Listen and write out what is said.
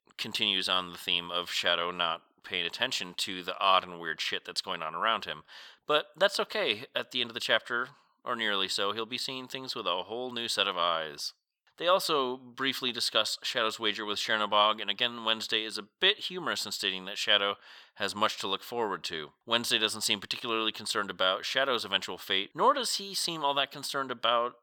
continues on the theme of Shadow not paying attention to the odd and weird shit that's going on around him. But that's okay. At the end of the chapter, or nearly so, he'll be seeing things with a whole new set of eyes. They also briefly discuss Shadow's wager with Chernobog, and again, Wednesday is a bit humorous in stating that Shadow has much to look forward to. Wednesday doesn't seem particularly concerned about Shadow's eventual fate, nor does he seem all that concerned about